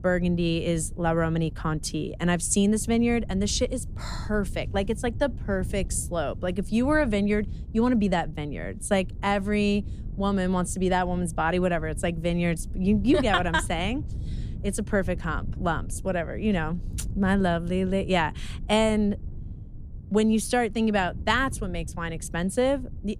is La Romani Conti. And I've seen this vineyard and the shit is perfect. Like, it's like the perfect slope. Like, if you were a vineyard, you wanna be that vineyard. It's like every woman wants to be that woman's body, whatever. It's like vineyards. You, you get what I'm saying? It's a perfect hump, lumps, whatever, you know. My lovely, yeah. And when you start thinking about that's what makes wine expensive. The